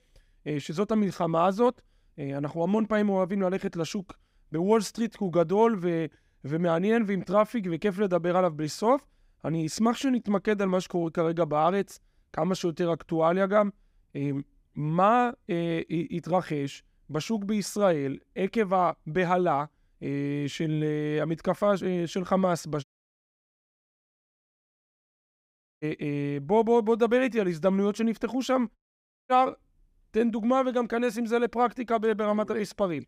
שזאת המלחמה הזאת, אנחנו המון פעמים אוהבים ללכת לשוק בוול סטריט, הוא גדול ו- ומעניין ועם טראפיק וכיף לדבר עליו בסוף. אני אשמח שנתמקד על מה שקורה כרגע בארץ, כמה שיותר אקטואליה גם. מה uh, התרחש בשוק בישראל עקב הבהלה uh, של uh, המתקפה uh, של חמאס ב-7 ובוא uh, בוא, בוא בוא דבר איתי על הזדמנויות שנפתחו שם, אפשר. תן דוגמה וגם כנס עם זה לפרקטיקה ברמת הספרים.